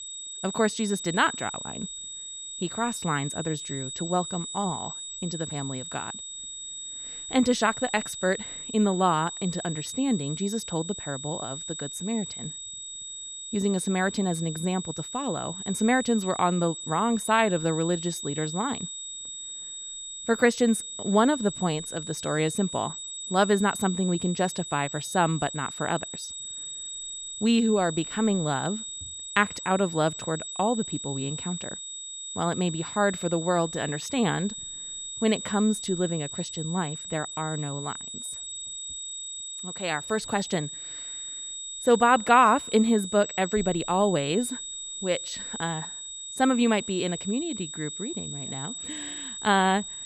Of course, Jesus did not draw a line, he crossed lines others drew to welcome all into the family of God. And to shock the expert in the law into understanding, Jesus told the parable of the Good Samaritan, using a Samaritan as an example to follow, and Samaritans were on the wrong side of the religious leader's line. For Christians, one of the points of the story is simple love is not something we can justify for some, but not for others. We who are becoming love act out of love toward all the people we encounter. While it may be hard for the world to understand, when it comes to living a Christian life, there are no lines. Okay, our first question. So Bob Goff, in his book Everybody Always, which uh, some of you might be in a community group reading right now, uh,